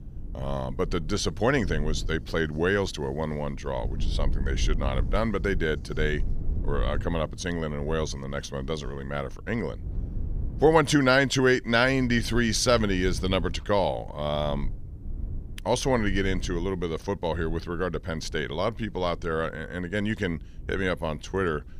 but the disappointing thing was they played Wales to a 1 1 draw, which is something they should not have done, but they did today or uh, coming up. It's England and Wales in the next one. It doesn't really matter for England. 412 928 9370 is the number to call. Um, also, wanted to get into a little bit of the football here with regard to Penn State. A lot of people out there, and, and again, you can hit me up on Twitter